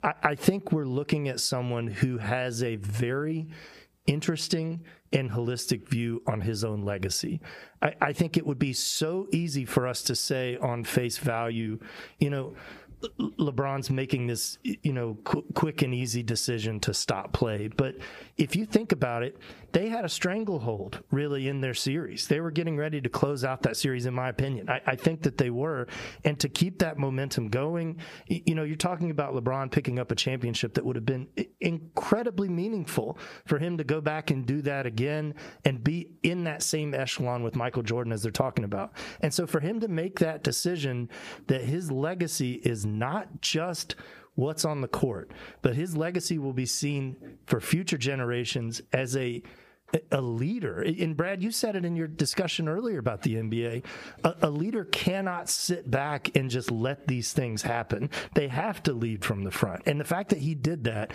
I, I think we're looking at someone who has a very interesting and holistic view on his own legacy. I, I think it would be so easy for us to say on face value, you know lebron's making this you know qu- quick and easy decision to stop play but if you think about it they had a stranglehold really in their series they were getting ready to close out that series in my opinion i, I think that they were and to keep that momentum going you-, you know you're talking about lebron picking up a championship that would have been incredibly meaningful for him to go back and do that again and be in that same echelon with michael jordan as they're talking about and so for him to make that decision that his legacy is not just what's on the court, but his legacy will be seen for future generations as a a leader. And Brad, you said it in your discussion earlier about the NBA: a, a leader cannot sit back and just let these things happen. They have to lead from the front. And the fact that he did that,